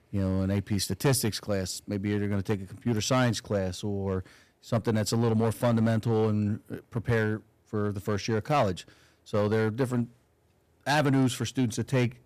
you know an ap statistics class maybe you're going to take a computer science class or something that's a little more fundamental and prepare for the first year of college so there are different avenues for students to take